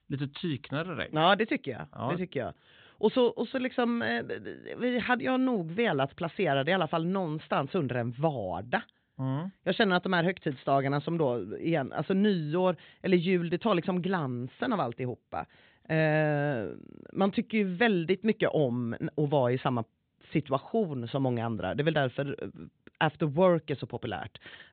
Lite tyknare regn. Ja, ja det tycker jag. Och så, och så liksom, eh, vi hade jag hade nog velat placera det i alla fall någonstans under en vardag. Mm. Jag känner att de här högtidsdagarna som då igen, alltså nyår eller jul, det tar liksom glansen av alltihopa. Eh, man tycker ju väldigt mycket om att vara i samma situation som många andra, det är väl därför after work är så populärt.